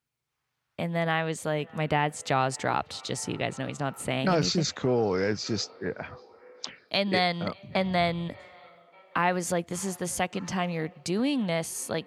and then I was like, my dad's jaws dropped. Just so you guys know, he's not saying. No, anything. it's just cool. It's just yeah. And yeah. then, um. and then, I was like, this is the second time you're doing this,